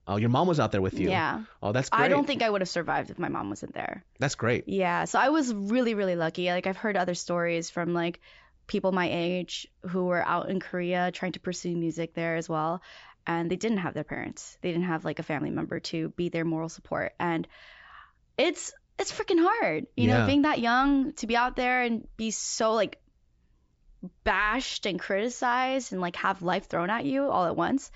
Oh, your mom was out there with you. Yeah. Oh, that's great. I don't think I would have survived if my mom wasn't there. That's great. Yeah. So I was really, really lucky. Like, I've heard other stories from like people my age who were out in Korea trying to pursue music there as well. And they didn't have their parents, they didn't have like a family member to be their moral support. And it's it's freaking hard, you yeah. know, being that young to be out there and be so like bashed and criticized and like have life thrown at you all at once.